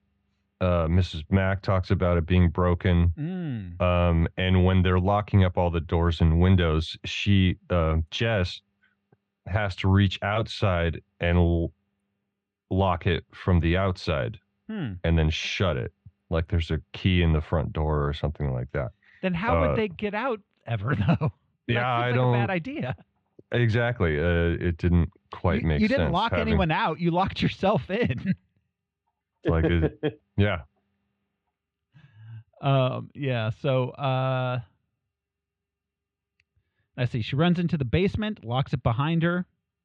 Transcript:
uh, mrs mack talks about it being broken mm. um, and when they're locking up all the doors and windows she uh, just has to reach outside and lock it from the outside hmm. and then shut it like there's a key in the front door or something like that then how uh, would they get out ever though that yeah sounds like don't, a bad idea exactly uh, it didn't quite you, make sense. you didn't sense lock having, anyone out you locked yourself in like it, yeah um, yeah so uh i see she runs into the basement locks it behind her